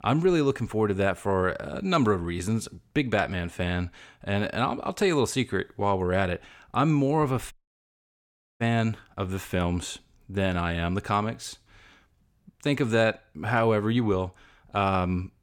I'm really looking forward to that for a number of reasons. Big Batman fan, and, and I'll, I'll tell you a little secret. While we're at it, I'm more of a fan of the films than I am the comics. Think of that, however you will. Um,